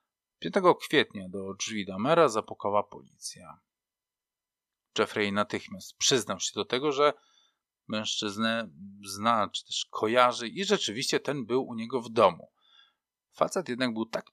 5 kwietnia do drzwi damera do zapukała policja. Jeffrey natychmiast przyznał się do tego, że mężczyznę zna czy też kojarzy, i rzeczywiście ten był u niego w domu. Facet jednak był tak